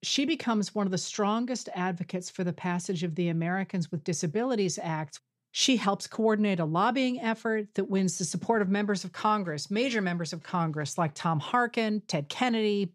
She becomes one of the strongest advocates for the passage of the Americans with Disabilities Act. She helps coordinate a lobbying effort that wins the support of members of Congress, major members of Congress like Tom Harkin, Ted Kennedy,